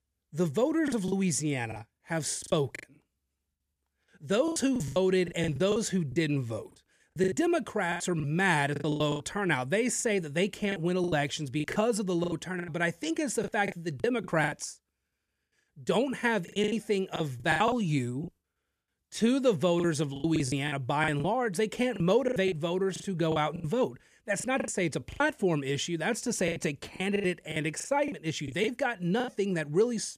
The voters of Louisiana have spoken. Those who voted and those who didn't vote. The Democrats are mad at the low turnout. They say that they can't win elections because of the low turnout. But I think it's the fact that the Democrats don't have anything of value to the voters of Louisiana by and large. They can't motivate voters to go out and vote. That's not to say it's a platform issue, that's to say it's a candidate and excitement issue. They've got nothing that really